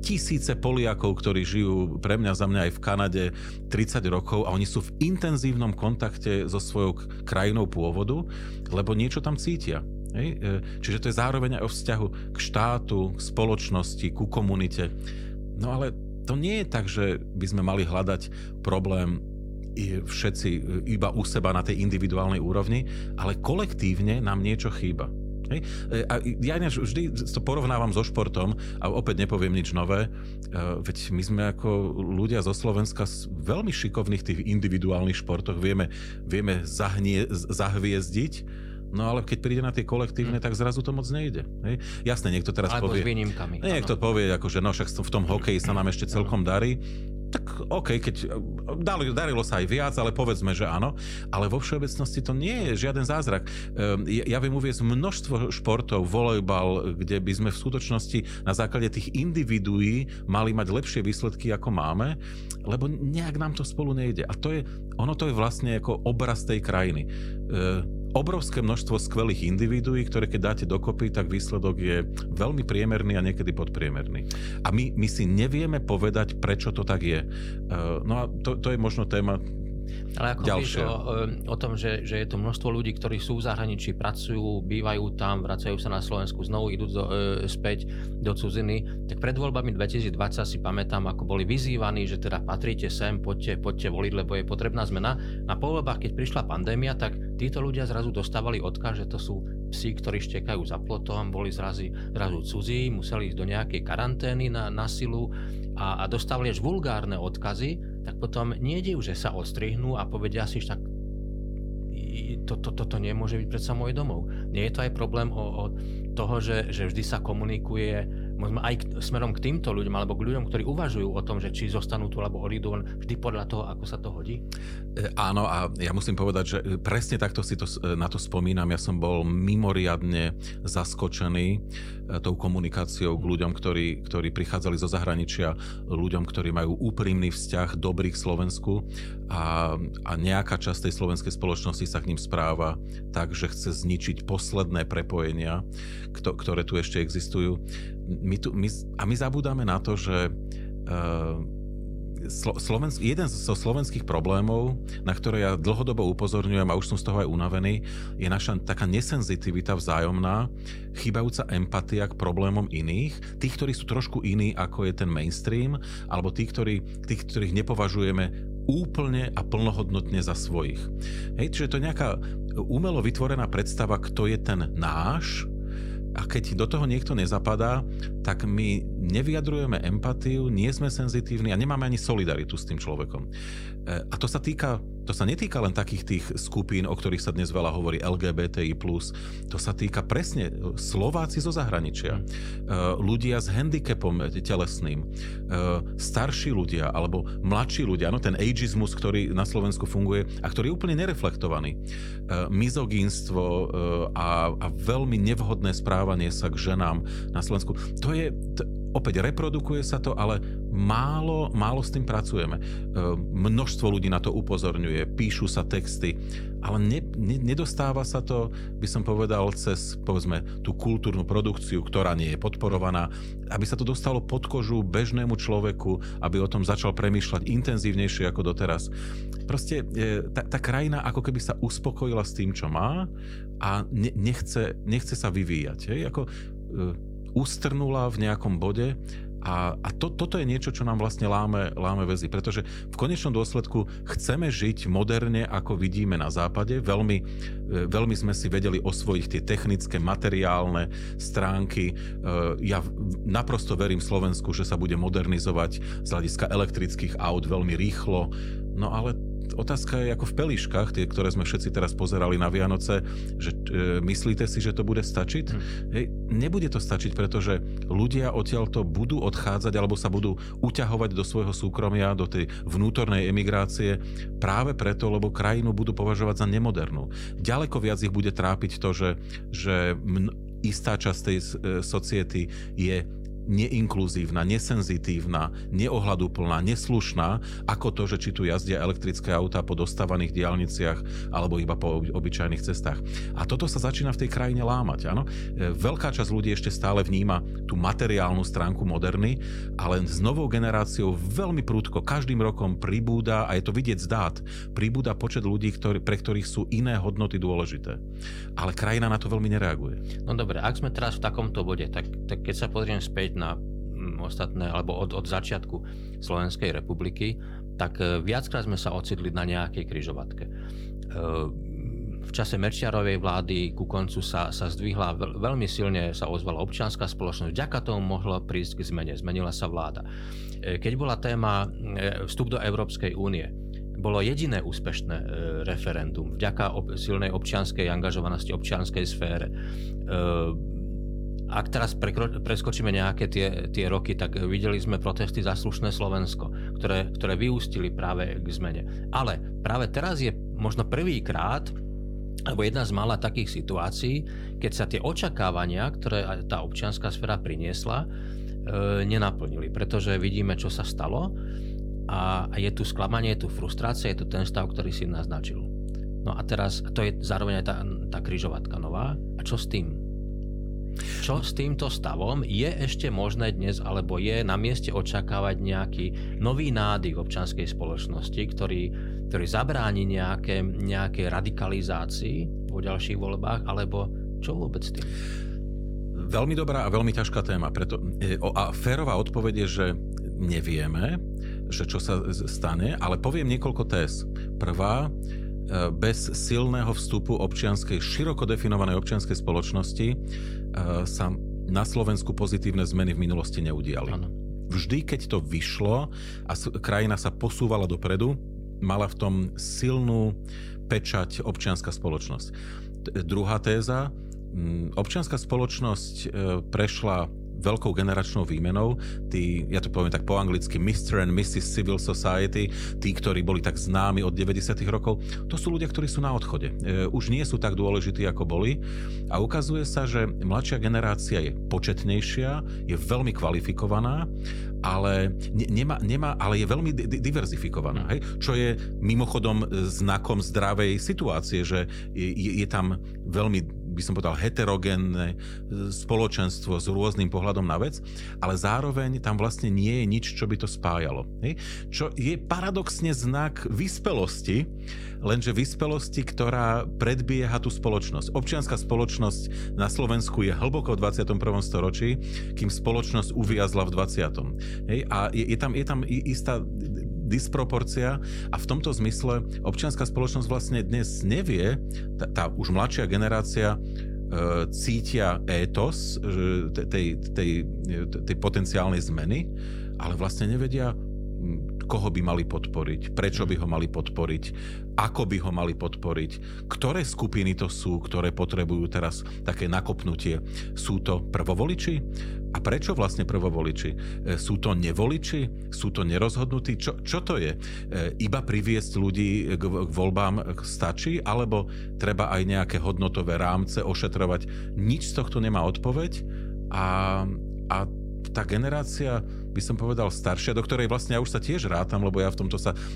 tisíce Poliakov, ktorí žijú pre mňa, za mňa aj v Kanade 30 rokov a oni sú v intenzívnom kontakte so svojou krajinou pôvodu, lebo niečo tam cítia. Hej? Čiže to je zároveň aj o vzťahu k štátu, k spoločnosti, ku komunite. No ale to nie je tak, že by sme mali hľadať problém i všetci iba u seba na tej individuálnej úrovni, ale kolektívne nám niečo chýba. Hej? A ja vždy to porovnávam so športom a opäť nepoviem nič nové. Veď my sme ako ľudia zo Slovenska s veľmi šikovných tých individuálnych športoch vieme, vieme zahnie, zahviezdiť, no ale keď príde na tie kolektívne, tak zrazu to moc nejde. Hej? Jasne, niekto teraz... Alebo povie, s výnimkami, niekto áno. povie, že akože, no však v tom hokeji sa nám ešte celkom darí tak okej, okay, keď darilo sa aj viac, ale povedzme, že áno. Ale vo všeobecnosti to nie je žiaden zázrak. Ja, ja viem uviec množstvo športov, volejbal, kde by sme v skutočnosti na základe tých individuí mali mať lepšie výsledky, ako máme, lebo nejak nám to spolu nejde. A to je, ono to je vlastne ako obraz tej krajiny obrovské množstvo skvelých individuí, ktoré keď dáte dokopy, tak výsledok je veľmi priemerný a niekedy podpriemerný. A my, my si nevieme povedať, prečo to tak je. No a to, to je možno téma. Ale ako ďalšia to, o tom, že, že je to množstvo ľudí, ktorí sú v zahraničí, pracujú, bývajú tam, vracajú sa na Slovensku znovu, idú do, e, späť do cudziny, tak pred voľbami 2020 si pamätám, ako boli vyzývaní, že teda patríte sem, poďte, poďte voliť, lebo je potrebná zmena. Na polobách, keď prišla pandémia, tak títo ľudia zrazu dostávali odkaz, že to sú psi, ktorí štekajú za plotom, boli zrazi, zrazu, zrazu cudzí, museli ísť do nejakej karantény na, na silu a, a dostávali až vulgárne odkazy, tak potom nie je div, že sa odstrihnú a povedia si, že toto to, to, to nemôže byť predsa môj domov. Nie je to aj problém od toho, že, že vždy sa komunikuje možno aj k, smerom k týmto ľuďom, alebo k ľuďom, ktorí uvažujú o tom, že či zostanú tu alebo odídu, vždy podľa toho, ako sa to hodí. E, áno, a ja musím povedať, že presne takto si to, na to spomínam. Ja som bol mimoriadne zaskočený tou komunikáciou k ľuďom, ktorí, ktorí prichádzali zo zahraničia, ľuďom, ktorí majú úprimný vzťah, dobrých Slovensku a, a nejaká časť tej slovenskej spoločnosti sa k ním správa tak, že chce zničiť posledné prepojenia, ktoré tu ešte existujú. My tu, my, a my zabúdame na to, že... Uh, Slo, jeden zo slovenských problémov, na ktoré ja dlhodobo upozorňujem a už som z toho aj unavený, je naša taká nesenzitivita vzájomná, chybajúca empatia k problémom iných, tých, ktorí sú trošku iní ako je ten mainstream, alebo tých, ktorý, tých ktorých nepovažujeme úplne a plnohodnotne za svojich. Hej, čiže to je to nejaká umelo vytvorená predstava, kto je ten náš a keď do toho niekto nezapadá, tak my nevyjadrujeme empatiu, nie sme senzitívni a nemáme ani solidaritu s tým človekom. A to sa týka to sa netýka len takých tých skupín, o ktorých sa dnes veľa hovorí LGBTI+. To sa týka presne Slováci zo zahraničia, mm. ľudia s handicapom telesným, starší ľudia alebo mladší ľudia, no ten ageizmus, ktorý na Slovensku funguje a ktorý je úplne nereflektovaný. Mizogínstvo a, a veľmi nevhodné správanie sa k ženám na Slovensku. To je, to, Opäť reprodukuje sa to, ale málo, málo s tým pracujeme. Množstvo ľudí na to upozorňuje, píšu sa texty, ale ne, ne, nedostáva sa to, by som povedal, cez povedzme, tú kultúrnu produkciu, ktorá nie je podporovaná, aby sa to dostalo pod kožu bežnému človeku, aby o tom začal premýšľať intenzívnejšie ako doteraz. Proste tá, tá krajina ako keby sa uspokojila s tým, čo má a ne, nechce, nechce sa vyvíjať. Je, ako, ustrnula v nejakom bode a, a, to, toto je niečo, čo nám vlastne láme, láme väzi, Pretože v konečnom dôsledku chceme žiť moderne, ako vidíme na západe. Veľmi, veľmi sme si vedeli o svojich tie technické, materiálne stránky. Ja naprosto verím Slovensku, že sa bude modernizovať z hľadiska elektrických aut veľmi rýchlo. No ale Otázka je ako v pelíškach, tie, ktoré sme všetci teraz pozerali na Vianoce, že e, myslíte si, že to bude stačiť? Hmm. Hej, nebude to stačiť, pretože ľudia odtiaľto budú odchádzať alebo sa budú uťahovať do svojho súkromia, do tej vnútornej emigrácie, práve preto, lebo krajinu budú považovať za nemodernú. Ďaleko viac ich bude trápiť to, že, že istá časť tej so- society je neinkluzívna, nesenzitívna, neohľaduplná, neslušná, ako to, že či tu jazdia elektrické autá po dostávaných diálniciach alebo iba po obyčajných cestách. A toto sa začína v tej krajine lámať. Ano? Veľká časť ľudí ešte stále vníma tú materiálnu stránku moderny, ale s novou generáciou veľmi prúdko každým rokom pribúda, a je to vidieť z dát, pribúda počet ľudí, ktorý, pre ktorých sú iné hodnoty dôležité. Ale krajina na to veľmi nereaguje. No dobre, ak sme teraz v takomto bode, tak, tak keď sa pozrieme späť, na ostatné, alebo od, od začiatku Slovenskej republiky, tak viackrát sme sa ocitli na nejakej križovatke. V čase Merčiarovej vlády ku koncu sa, sa zdvihla, veľmi silne sa ozvala občianská spoločnosť. Vďaka tomu mohlo prísť k zmene, zmenila sa vláda. Keď bola téma vstup do Európskej únie, bolo jediné úspešné referendum vďaka silnej občianskej angažovanosti, občianskej sfére. Ak teraz preskočíme nejaké tie, tie roky, tak videli sme protesty za slušné Slovensko, ktoré, ktoré vyústili práve k zmene. Ale práve teraz je možno prvýkrát, alebo jedna z mála takých situácií, keď sa tie očakávania, ktoré tá občianská sféra priniesla, e, nenaplnili. Pretože vidíme, čo sa stalo a je tu sklamanie, je tu frustrácia, je tu ten stav, ktorý si naznačil. No a teraz a to je zároveň aj tá, tá križovatka nová. A čo s tým? Čo s týmto stavom je ešte možné dnes, alebo je na mieste očakávať nejaký nový nádych občanskej spoločnosti, ktorý, ktorý zabráni nejaké, nejaké radikalizácii vo ďalších voľbách, alebo čo vôbec s tým? Veľmi dobrá a veľmi ťažká téma. Preto, a férová odpovede je, že nevieme, že čo sa stane, ale poviem niekoľko téz. Prvá, bez silného vstupu občianskej, široko definovanej občianskej spoločnosti, sa na Slovensku pozitívne zmeny v minulosti neudiali. Vždy, keď to vyšlo a krajina sa posúvala dopredu, mala v tom silnú pečať občianská spoločnosť. Druhá téza, občianská spoločnosť prešla veľkou generačnou výmenou, tí, ja to poviem tak po anglicky, Mr. and Mrs. Civil Society, tí, ktorí boli tak známi od 90. rokov, to sú ľudia, ktorí sú na odchode. Už nie sú tak dôležití, ako boli. A ukazuje sa, že mladšia generácia je početnejšia, je veľmi kvalifikovaná ale ne, nema, nema, ale je veľmi di, di, diverzifikovaná, čo je mimochodom znakom zdravej situácie, že je, je, je tam veľmi, by som povedal, heterogénne spoločenstvo s rôznym pohľadom na vec, ale zároveň tam vlastne nie je nič, čo by to spájalo. Hej? Čo je paradoxne znak vyspelosti, lenže vyspelosti, ktorá predbieha tú spoločnosť. Občianská spoločnosť na Slovensku je hlboko v 21. storočí, kým spoločnosť uviazla v 20., Hej, a je, je, tam, je tam istá disproporcia a v tomto zmysle občianská spoločnosť vlastne dnes nevie, tá, tá už mladšia generácia e, cítia étos e, tej, tej, tej potenciálnej zmeny, ale vlastne nevedia, koho by mali podporiť, prečo by ho mali podporiť ako by ho mali podporiť, ktoré skupiny to sú, ktoré potrebujú teraz také nakopnutie. Sú to prvovoliči a prečo vlastne prvovoliči? Sú to nevoliči, sú to nerozhodnutí, čo, čo to je. Iba priviesť ľudí k voľbám stačí, alebo treba aj nejaké hodnotové rámce ošetrovať. Nič z tohto nemá odpoveď a, a tá generácia by som povedal staršia, do ktorej vlastne ja už sa tiež rátam, lebo ja v tomto sa